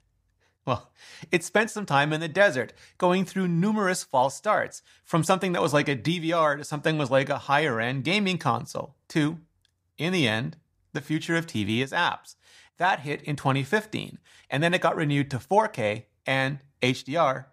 well, it spent some time in the desert, going through numerous false starts, from something that was like a DVR to something that was like a higher-end gaming console. To in the end, the future of TV is apps. That hit in 2015, and then it got renewed to 4K and HDR